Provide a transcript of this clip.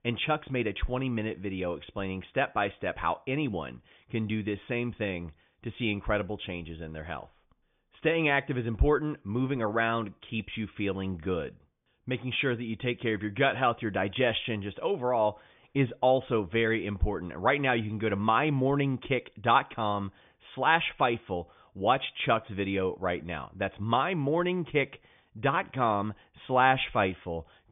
and Chuck's made a 20-minute video explaining step by step how anyone can do this same thing to see incredible changes in their health. Staying active is important, moving around keeps you feeling good making sure that you take care of your gut health, your digestion, just overall, is also very important. Right now, you can go to MyMorningKick.com slash Fightful. Watch Chuck's video right now. That's MyMorningKick.com slash Fightful.